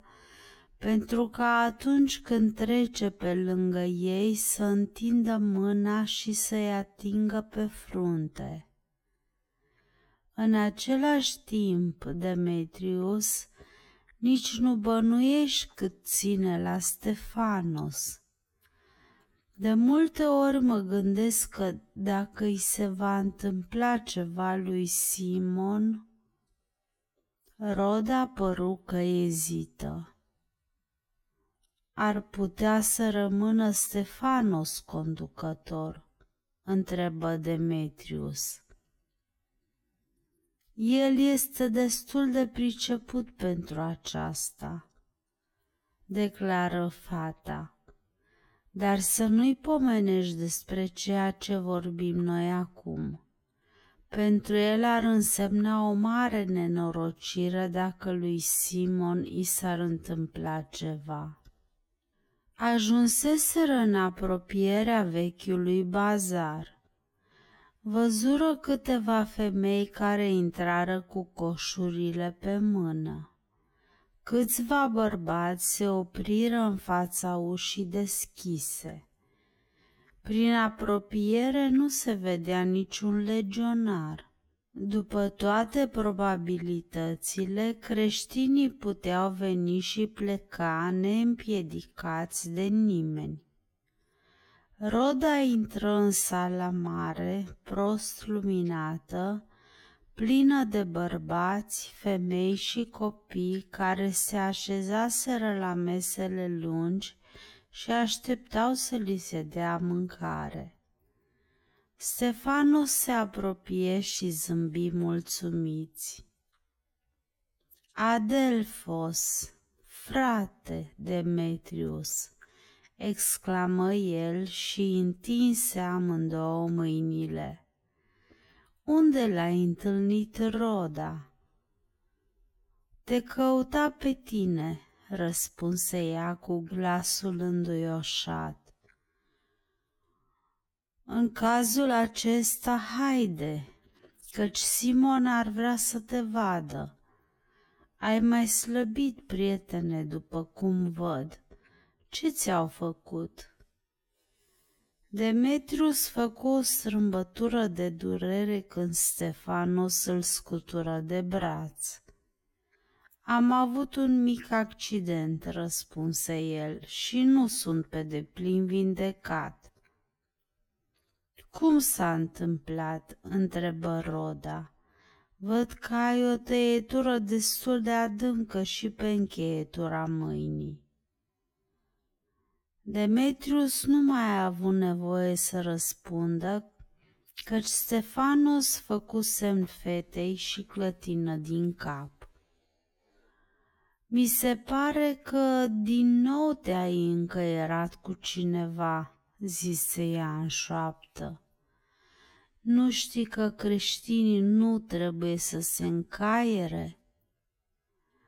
pentru ca atunci când trece pe lângă ei să întindă mâna și să-i atingă pe frunte. În același timp, Demetrius, nici nu bănuiești cât ține la Stefanos. De multe ori mă gândesc că dacă îi se va întâmpla ceva lui Simon, Roda păru că ezită. Ar putea să rămână Stefanos conducător, întrebă Demetrius. El este destul de priceput pentru aceasta, declară fata. Dar să nu-i pomenești despre ceea ce vorbim noi acum. Pentru el ar însemna o mare nenorocire dacă lui Simon i s-ar întâmpla ceva. Ajunseseră în apropierea vechiului bazar. Văzură câteva femei care intrară cu coșurile pe mână. Câțiva bărbați se opriră în fața ușii deschise. Prin apropiere nu se vedea niciun legionar. După toate probabilitățile, creștinii puteau veni și pleca neîmpiedicați de nimeni. Roda intră în sala mare, prost luminată, plină de bărbați, femei și copii care se așezaseră la mesele lungi și așteptau să li se dea mâncare. Stefano se apropie și zâmbi mulțumiți. Adelfos, frate, Demetrius, exclamă el și întinse amândouă mâinile. Unde l-a întâlnit Roda? Te căuta pe tine, răspunse ea cu glasul înduioșat. În cazul acesta, haide, căci Simon ar vrea să te vadă, ai mai slăbit, prietene, după cum văd. Ce ți-au făcut?" Demetrius făcu o strâmbătură de durere când Stefano Stefanos îl scutură de braț. Am avut un mic accident," răspunse el, și nu sunt pe deplin vindecat." Cum s-a întâmplat?" întrebă Roda. Văd că ai o tăietură destul de adâncă și pe încheietura mâinii." Demetrius nu mai a avut nevoie să răspundă, căci Stefanos făcu semn fetei și clătină din cap. Mi se pare că din nou te-ai încăierat cu cineva," zise ea în șoaptă nu știi că creștinii nu trebuie să se încaiere?